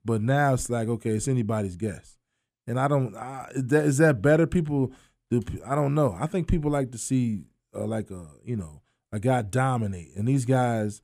but now it's like okay it's anybody's guess and i don't I, is, that, is that better people i don't know i think people like to see uh, like a you know a guy dominate and these guys